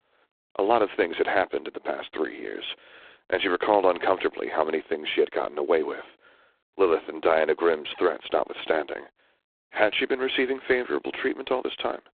a lot of things had happened in the past three years. And she recalled uncomfortably how many things she had gotten away with, Lilith and Diana Grimm's threats notwithstanding. Had she been receiving favorable treatment all this time?